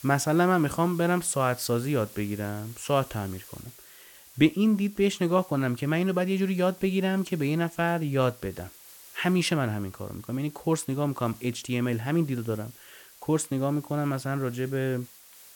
مثلا من میخوام برم ساعت سازی یاد بگیرم ساعت تعمیر کنم به این دید بهش نگاه کنم که من اینو بعد یه جوری یاد بگیرم که به یه نفر یاد بدم همیشه من همین کارو میکنم یعنی کورس نگاه میکنم HTML همین دیدو دارم کورس نگاه میکنم مثلا